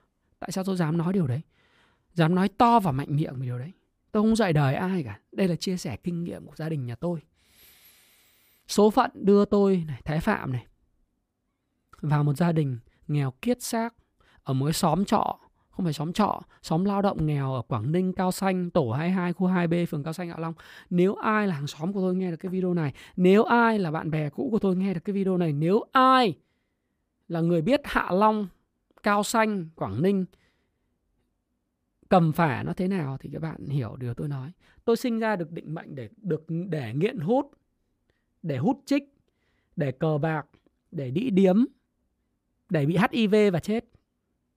Tại sao tôi dám nói điều đấy? Dám nói to và mạnh miệng về điều đấy. Tôi không dạy đời ai cả. Đây là chia sẻ kinh nghiệm của gia đình nhà tôi. Số phận đưa tôi này, Thái Phạm này vào một gia đình nghèo kiết xác ở mới xóm trọ không phải xóm trọ xóm lao động nghèo ở quảng ninh cao xanh tổ 22 khu 2 b phường cao xanh hạ long nếu ai là hàng xóm của tôi nghe được cái video này nếu ai là bạn bè cũ của tôi nghe được cái video này nếu ai là người biết hạ long cao xanh quảng ninh cầm phả nó thế nào thì các bạn hiểu điều tôi nói tôi sinh ra được định mệnh để được để nghiện hút để hút chích để cờ bạc để đĩ điếm để bị HIV và chết.